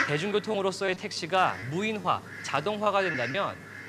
대중교통으로서의 택시가 무인화, 자동화가 된다면